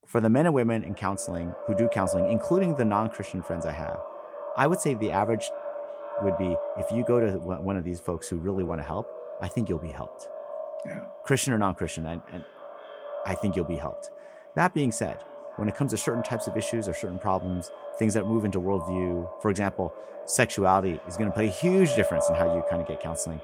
for the men and women in counseling who do counseling including the non-christian friends i have i would say the average would be if you go to w- one of these folks who really want to help i think you'll be helped yeah christian or non-christian and and i think you'll be helped that being said when it comes to certain types of issues or certain problems things that move into worldview for example sexuality is going to play a huge difference in how you kind of get counseling